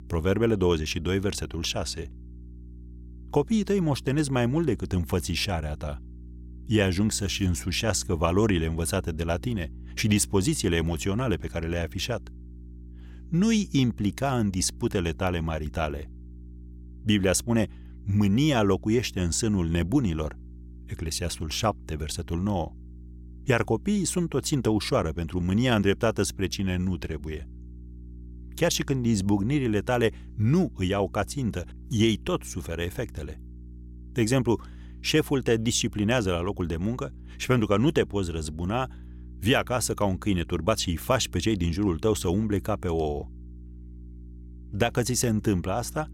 Proverbele 22, versetul 6 Copiii tăi moștenesc mai mult decât înfățișarea ta, ei ajung să-și însușească valorile învățate de la tine și dispozițiile emoționale pe care le-ai afișat. Nu-i implica în disputele tale maritale. Biblia spune: Mânia locuiește în sânul nebunilor. Eclesiastul 7, versetul 9. Iar copiii sunt o țintă ușoară pentru mânia îndreptată spre cine nu trebuie. Chiar și când izbucnirile tale nu îi iau ca țintă, ei tot suferă efectele. De exemplu, Șeful te disciplinează la locul de muncă și pentru că nu te poți răzbuna, vii acasă ca un câine turbat și îi faci pe cei din jurul tău să umble ca pe ouă. Dacă ți se întâmplă asta,